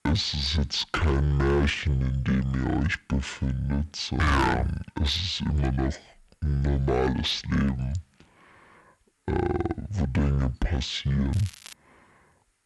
es ist jetzt kein Märchen, in dem ihr euch befindet, sondern ja. es ist immer noch ein normales Leben, äh, wo Dinge passieren.